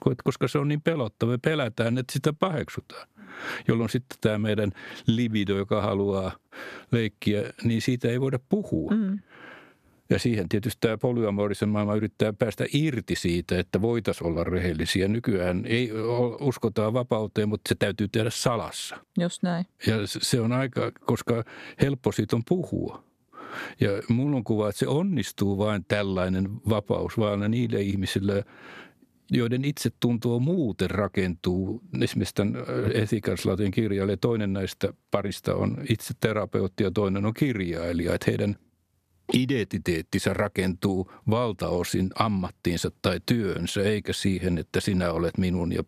että koska se on niin pelottava, me pelätään, että sitä paheksutaan. Jolloin sitten tämä meidän libido, joka haluaa leikkiä, niin siitä ei voida puhua. Mm. Ja siihen tietysti tämä polyamorisen maailma yrittää päästä irti siitä, että voitaisiin olla rehellisiä. Nykyään ei uskota vapauteen, mutta se täytyy tehdä salassa. Jos näin. Ja se on aika, koska helppo siitä on puhua. Ja mulla on kuva, että se onnistuu vain tällainen vapaus, vaan niille ihmisille, joiden itse tuntuu muuten rakentuu. Esimerkiksi tämän kirjalle esikäs- kirjailija, toinen näistä parista on itse terapeutti ja toinen on kirjailija. Että heidän identiteettinsä rakentuu valtaosin ammattiinsa tai työnsä eikä siihen, että sinä olet minun ja